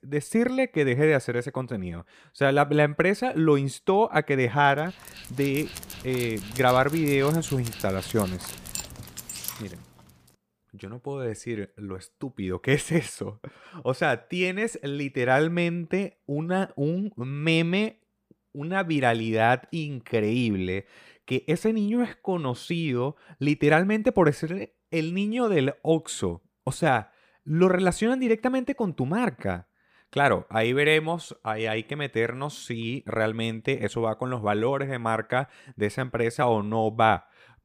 decirle que deje de hacer ese contenido. O sea, la, la empresa lo instó a que dejara de eh, grabar videos en sus instalaciones. Miren. Yo no puedo decir lo estúpido que es eso. O sea, tienes literalmente una, un meme, una viralidad increíble, que ese niño es conocido literalmente por ser el niño del Oxxo. O sea, lo relacionan directamente con tu marca. Claro, ahí veremos, ahí hay que meternos si realmente eso va con los valores de marca de esa empresa o no va.